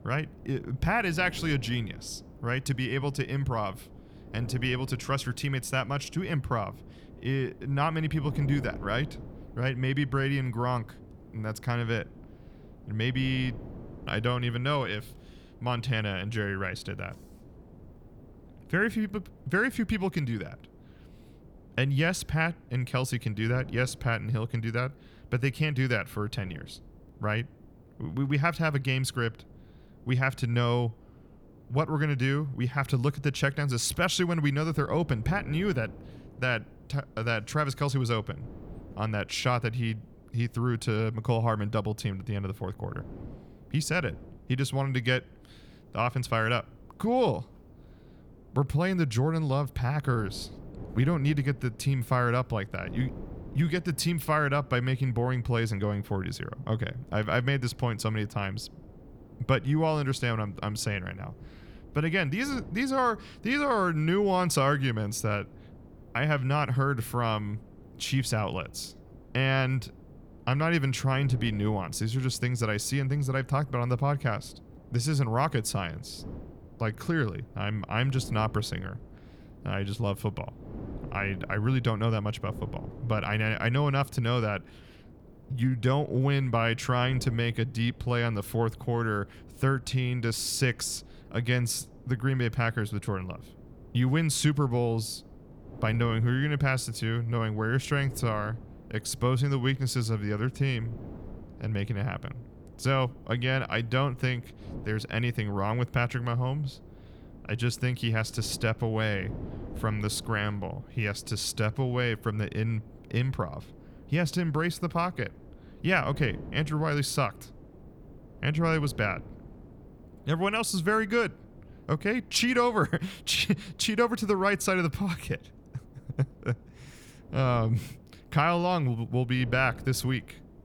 right it, pat is actually a genius right to be able to improv and to be able to trust your teammates that much to improv it, not many people can do that right right maybe Brady and Gronk and that's kind of it. Maybe I don't even know if Montana and Jerry Rice did that. Very few people. Very few people can do that. And yes, Pat and Kelsey can do that. Yes, Pat and Hill can do that. But they can't do that for ten years, right? We, we have to have a game script. We have to know what we're gonna do. We have to look at the checkdowns, especially when we know that they're open. Pat knew that that that Travis Kelsey was open on that shot that he. He threw to McCole Harmon double teamed at the end of the fourth quarter. He said it. He just wanted to get the offense fired up. Cool. We're playing the Jordan Love Packers. We don't need to get the team fired up like that. You you get the team fired up by making boring plays and going 40-0. Okay. I've, I've made this point so many times, but you all understand what I'm I'm saying right now. But again, these are these are these are nuanced arguments that I have not heard from Chiefs outlets. And I'm not even trying to be nuanced. These are just things that I see and things that I've talked about on the podcast. This isn't rocket science. Like, clearly, I'm, I'm just an opera singer. I just love football. I, I really don't know that much about football, but I, I know enough to know that you don't win by trying to make a deep play on the fourth quarter, 13 to six against the Green Bay Packers with Jordan Love. You win Super Bowls by knowing who you're going to pass it to, knowing where your strengths are. Exposing the weaknesses of the other team and making it happen. So, again, I don't think there's anything wrong with Patrick Mahomes. I just think he has to step away from the scramble. He has to step away from the in- improv. He has to embrace the pocket. Yeah, okay. Andrew Wiley sucked. Andrew Riley was bad. Everyone else is very good. Okay. Cheat over. Che- cheat over to the right side of the pocket. um,. Kyle Long will be back this week.